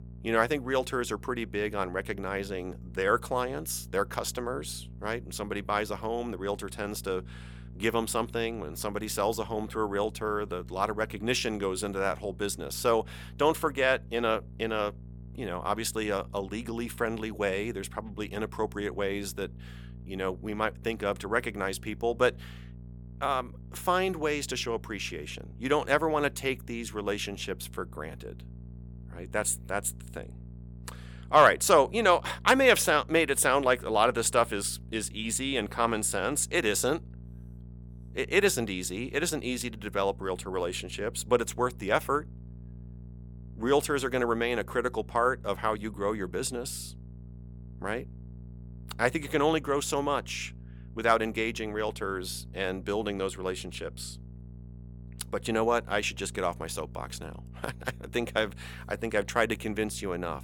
you know i think realtors are pretty big on recognizing their clients their customers right when somebody buys a home the realtor tends to give them something when somebody sells a home to a realtor the, a lot of recognition goes into that whole business so don't forget in a in a you know obviously a, a legally friendly way there's probably inappropriate ways that you know, we might think of to recognize people, but um, find ways to show appreciation. You don't ever want to take these relationships for granted, right? That's that's the thing. All right. So you know, I may have sound, made it sound like a lot of this stuff is is easy and common sense. It isn't. It, it isn't easy. It isn't easy to develop realtor relationships, but it's worth the effort. Realtors are going to remain a critical part of how you grow your business, right? I think you can only grow so much without engaging realtors and building those relationships. But you know what? I should just get off my soapbox now. I think I've I think I've tried to convince you